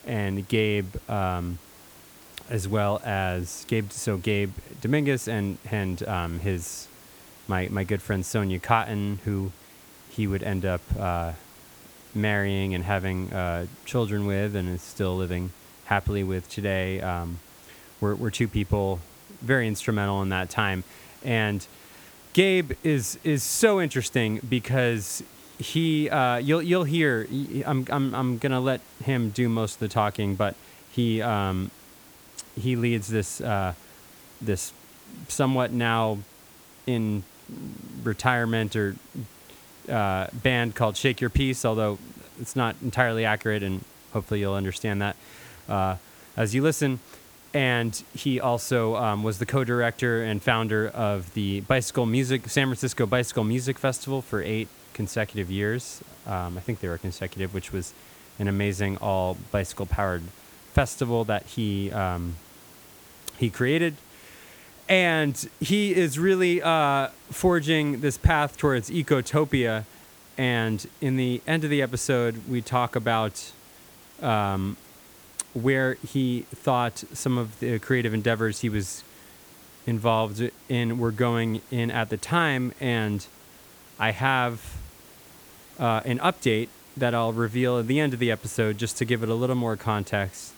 And Gabe, um as well as Gabe so Gabe Dominguez and and um his my my good friend Sonia Cotton who he would end up uh marrying and having uh children with and is still living happily with today um were we're two people very instrumental in that time and Gabe is is so interesting because he uh you'll you'll hear I'm I'm I'm going to let him do most of the talking but he um he leads this uh, this somewhat now in retirement or uh, band called Shake Your Peace, although it's not entirely accurate, and hopefully you'll understand that uh, as you listen. And he also um, was the co-director and founder of the Bicycle Music San Francisco Bicycle Music Festival for eight consecutive years. Um, I think they were consecutive, which was an amazing all bicycle-powered festival that he. Um, he created and he is really uh, forging this path towards ecotopia and in the end of the episode we talk about um, where he thought some of the creative endeavors he was involved in were going in at the time and i have uh, an update that i'll reveal at the end of the episode just to give it a little more context